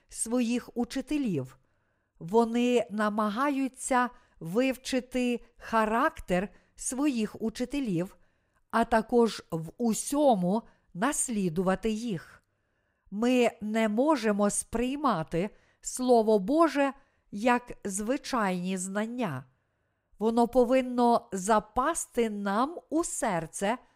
своїх учителів, вони намагаються вивчити характер своїх учителів, а також в усьому наслідувати їх. Ми не можемо сприймати Слово Боже. Як звичайні знання, воно повинно запасти нам у серце